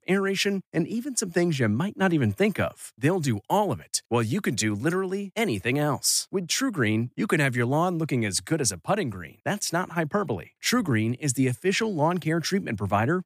aeration, and even some things you might not even think of. They'll do all of it, while well, you can do literally anything else. With True Green, you can have your lawn looking as good as a putting green. That's not hyperbole. True green is the official lawn care treatment provider